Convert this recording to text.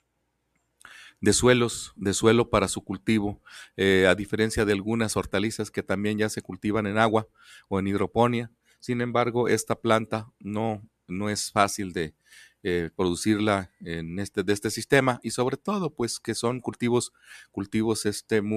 de suelos de suelo para su cultivo eh, a diferencia de algunas hortalizas que también ya se cultivan en agua o en hidroponía sin embargo esta planta no no es fácil de eh, producirla en este de este sistema y sobre todo pues que son cultivos cultivos este